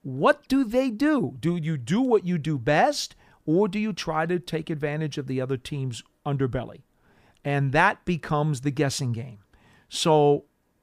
what do they do? Do you do what you do best, or do you try to take advantage of the other team's underbelly? And that becomes the guessing game. So